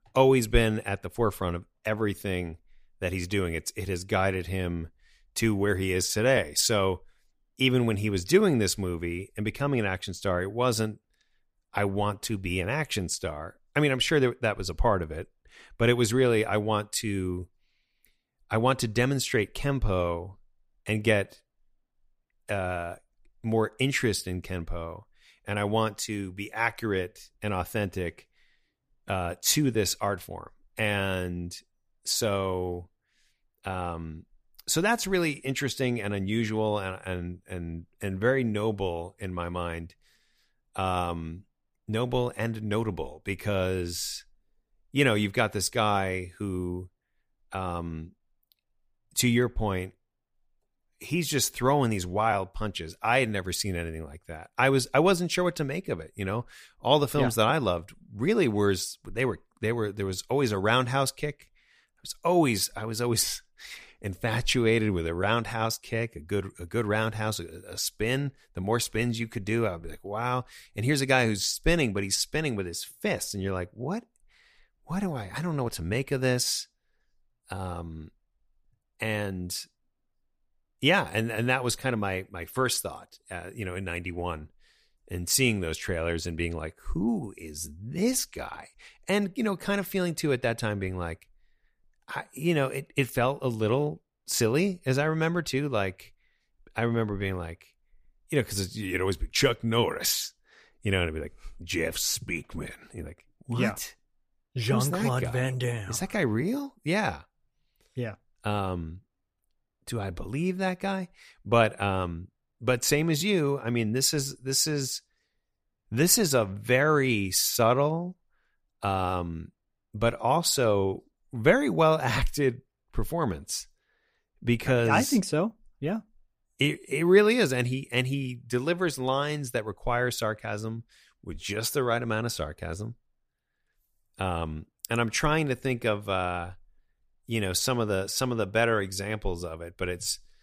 always been at the forefront of everything that he's doing. It's. It has guided him to where he is today. So, even when he was doing this movie and becoming an action star, it wasn't. I want to be an action star. I mean, I'm sure that that was a part of it, but it was really. I want to. I want to demonstrate kempo and get uh, more interest in kempo and I want to be accurate and authentic uh, to this art form and so um, so that's really interesting and unusual and and and, and very noble in my mind um, noble and notable because you know you've got this guy who um to your point he's just throwing these wild punches i had never seen anything like that i was i wasn't sure what to make of it you know all the films yeah. that i loved really were they were they were there was always a roundhouse kick I was always i was always infatuated with a roundhouse kick a good a good roundhouse a, a spin the more spins you could do i'd be like wow and here's a guy who's spinning but he's spinning with his fists and you're like what what do i i don't know what to make of this um and yeah, and, and that was kind of my my first thought, uh, you know, in '91, and seeing those trailers and being like, "Who is this guy?" And you know, kind of feeling too at that time, being like, I, you know, it, it felt a little silly," as I remember too. Like, I remember being like, "You know, because you'd always be Chuck Norris, you know, and it'd be like Jeff Speakman, you like what? Yeah. Jean Claude Van Damme? Is that guy real? Yeah, yeah." um do i believe that guy but um but same as you i mean this is this is this is a very subtle um but also very well acted performance because i think so yeah it it really is and he and he delivers lines that require sarcasm with just the right amount of sarcasm um and i'm trying to think of uh you know some of the some of the better examples of it but it's